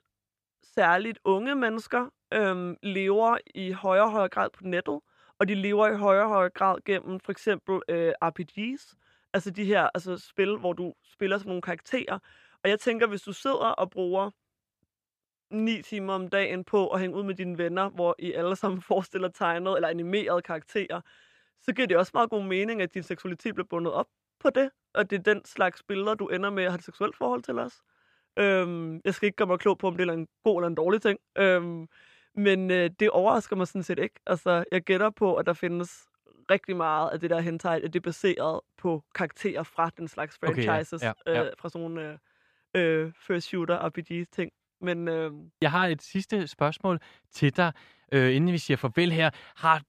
særligt unge mennesker øhm, lever i højere og højere grad på nettet, og de lever i højere og højere grad gennem for eksempel øh, RPG's, altså de her altså, spil, hvor du spiller sådan nogle karakterer, og jeg tænker, hvis du sidder og bruger ni timer om dagen på at hænge ud med dine venner, hvor I alle sammen forestiller tegnet eller animeret karakterer, så giver det også meget god mening, at din seksualitet bliver bundet op på det, og at det er den slags billeder, du ender med at have et seksuelt forhold til os. Øhm, jeg skal ikke gøre mig klog på, om det er en god eller en dårlig ting, øhm, men øh, det overrasker mig sådan set ikke. Altså, jeg gætter på, at der findes rigtig meget af det der hentegn, at det er baseret på karakterer fra den slags okay, franchises, ja. Ja, ja. Øh, fra sådan nogle øh, first shooter RPG-ting. Men, øh, Jeg har et sidste spørgsmål til dig, øh, inden vi siger farvel her. Har